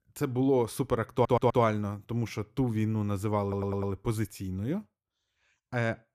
це було суперактуально, тому що ту війну називали позиційною.